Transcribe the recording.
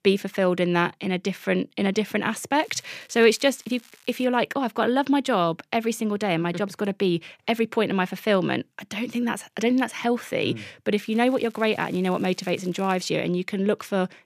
Be fulfilled in that in a different in a different aspect. So it's just if you if you're like oh I've got to love my job every single day and my job's got to be every point of my fulfillment. I don't think that's I don't think that's healthy. Mm. But if you know what you're great at and you know what motivates and drives you and you can look for